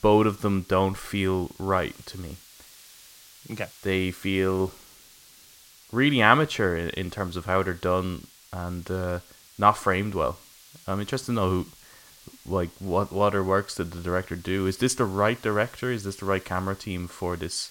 both of them don't feel right to me okay they feel really amateur in, in terms of how they're done and uh not framed well i'm interested to know who like what? What other works did the director do? Is this the right director? Is this the right camera team for this